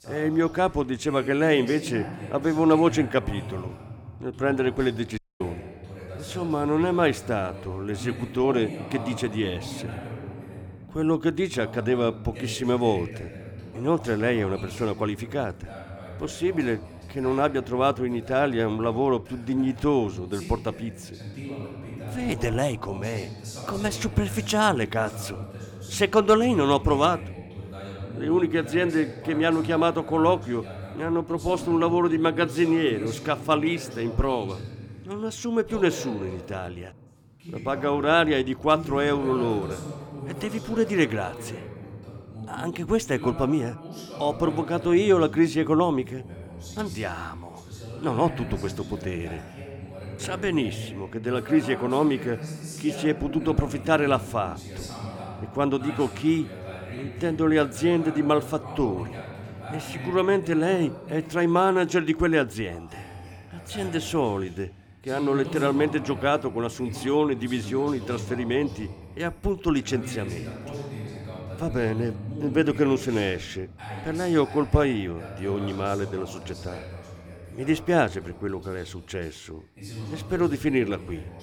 e il mio capo diceva che lei invece aveva una voce in capitolo nel prendere quelle decisioni. Insomma, non è mai stato l'esecutore che dice di essere. Quello che dice accadeva pochissime volte. Inoltre, lei è una persona qualificata. Possibile che che non abbia trovato in Italia un lavoro più dignitoso del portapizze. Vede lei com'è? Com'è superficiale, cazzo? Secondo lei non ho provato. Le uniche aziende che mi hanno chiamato a colloquio mi hanno proposto un lavoro di magazziniero, scaffalista in prova. Non assume più nessuno in Italia. La paga oraria è di 4 euro l'ora. E devi pure dire grazie. Anche questa è colpa mia. Ho provocato io la crisi economica? Andiamo, non ho tutto questo potere. Sa benissimo che della crisi economica chi si è potuto approfittare l'ha fatto. E quando dico chi, intendo le aziende di malfattori. E sicuramente lei è tra i manager di quelle aziende. Aziende solide, che hanno letteralmente giocato con assunzioni, divisioni, trasferimenti e appunto licenziamenti. Va bene, vedo che non se ne esce. Per lei ho colpa io di ogni male della società. Mi dispiace per quello che le è successo e spero di finirla qui,